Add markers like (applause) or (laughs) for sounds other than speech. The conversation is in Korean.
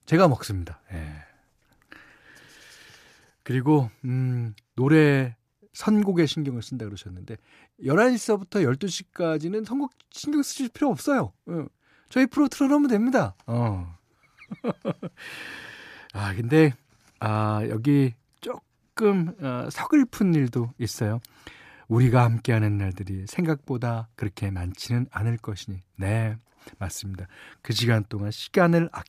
제가 먹습니다. 예. 그리고, 음, 노래, 선곡에 신경을 쓴다 그러셨는데, 1 1시부터 12시까지는 선곡 신경 쓰실 필요 없어요. 어. 저희 프로 틀어놓으면 됩니다. 어. (laughs) 아, 근데, 아 여기 조금 아, 서글픈 일도 있어요. 우리가 함께하는 날들이 생각보다 그렇게 많지는 않을 것이니 네 맞습니다. 그 시간 동안 시간을